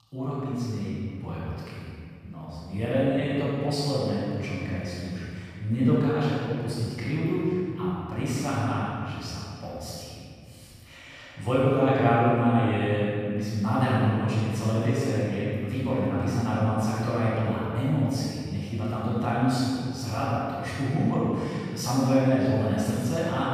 urobiť z nej vojvodkyňu. No zmierenie je to posledné, po čom Grace túži. Nedokáže odpustiť krivdu a prisahá, že sa pomstí. Vojvodá kráľovná je, myslím, nádherné ukončenie celej tej série. Výborne napísaná romanca, ktorá je plná emócií, nechýba tam to tajomstvo, zrada, trošku humoru, samozrejme zlomené srdce a